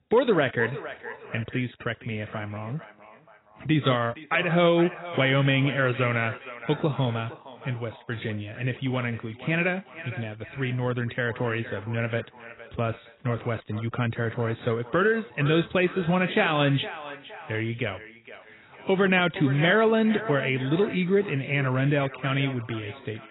For the record, and please correct me if I'm wrong, these are Idaho, Wyoming, Arizona, Oklahoma, and West Virginia. And if you want to include Canada, you can add the three northern territories of Nunavut, plus Northwest and Yukon territories. So if birders in those places want a challenge, there you go. Over now to Maryland, where a little egret in Anne Arundel County would be a state